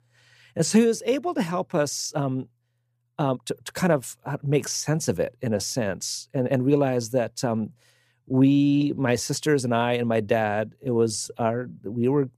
and so he was able to help us um, uh, to, to kind of make sense of it in a sense and, and realize that um, we, my sisters and I, and my dad, it was our we were